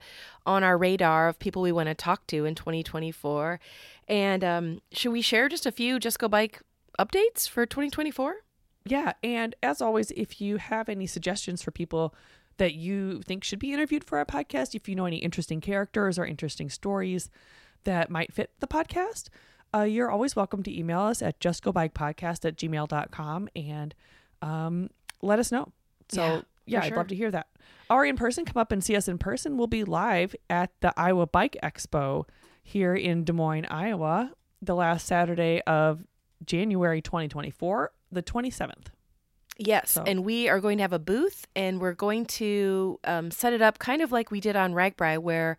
on our radar of people we want to talk to in 2024. And um should we share just a few just go bike updates for 2024? Yeah, and as always, if you have any suggestions for people that you think should be interviewed for our podcast, if you know any interesting characters or interesting stories that might fit the podcast, uh, you're always welcome to email us at justgobikepodcast at gmail.com and um, let us know. So, yeah, yeah sure. I'd love to hear that. Or in person, come up and see us in person. We'll be live at the Iowa Bike Expo here in Des Moines, Iowa, the last Saturday of January 2024 the 27th yes so. and we are going to have a booth and we're going to um, set it up kind of like we did on Bry where